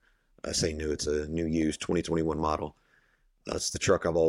i say new it's a new used 2021 model that's the truck i've